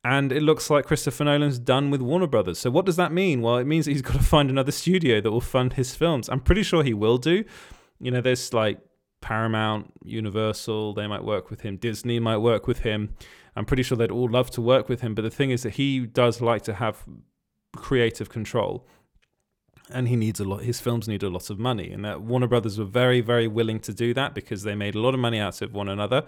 And it looks like Christopher Nolan's done with Warner Brothers. So, what does that mean? Well, it means that he's got to find another studio that will fund his films. I'm pretty sure he will do. You know, there's like Paramount, Universal, they might work with him. Disney might work with him. I'm pretty sure they'd all love to work with him. But the thing is that he does like to have creative control. And he needs a lot. His films need a lot of money, and that Warner Brothers were very, very willing to do that because they made a lot of money out of one another.